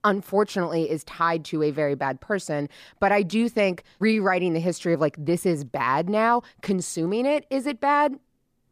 unfortunately is tied to a very bad person but i do think rewriting the history of like this is bad now consuming it is it bad